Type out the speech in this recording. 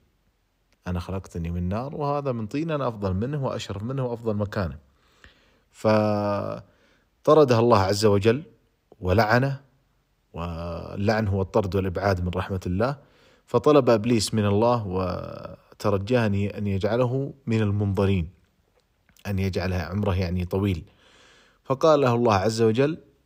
أنا خلقتني من نار وهذا من طين أنا أفضل منه وأشرف منه وأفضل مكانه فطرده الله عز وجل ولعنه واللعن هو الطرد والإبعاد من رحمة الله فطلب أبليس من الله وترجاني أن يجعله من المنظرين أن يجعلها عمره يعني طويل فقال له الله عز وجل